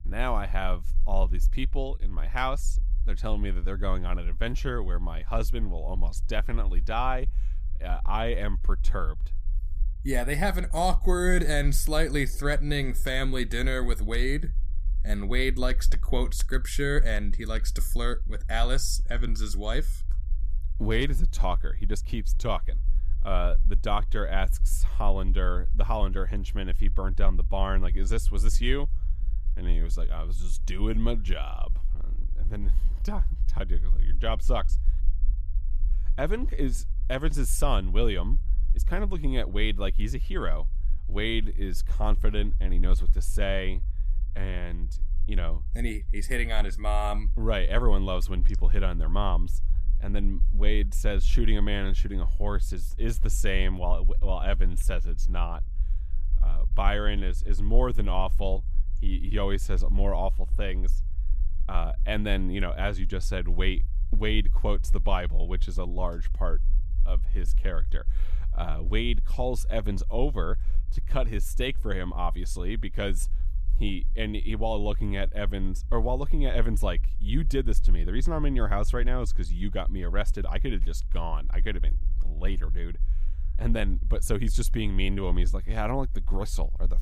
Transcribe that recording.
Now I have all these people in my house. They're telling me that they're going on an adventure where my husband will almost definitely die. Uh, I am perturbed. Yeah, they have an awkward and slightly threatening family dinner with Wade, and Wade likes to quote scripture, and he likes to flirt with Alice Evans' wife. Wade is a talker; he just keeps talking. Uh, the doctor asks Hollander, the Hollander henchman, if he burnt down the barn. Like, is this was this you? And he was like, "I was just doing my job." And then Doctor goes, "Your job sucks." Evan is Evans' is Evans's son, William it's kind of looking at wade like he's a hero wade is confident and he knows what to say and you know and he, he's hitting on his mom right everyone loves when people hit on their moms and then wade says shooting a man and shooting a horse is, is the same while while evan says it's not uh, byron is is more than awful he, he always says more awful things uh, and then you know as you just said wade wade quotes the bible which is a large part of of his character. Uh Wade calls Evans over to cut his steak for him obviously because he and he while looking at Evans or while looking at Evans like you did this to me. The reason I'm in your house right now is cuz you got me arrested. I could have just gone. I could have been later, dude. And then but so he's just being mean to him. He's like, "Yeah, I don't like the gristle or the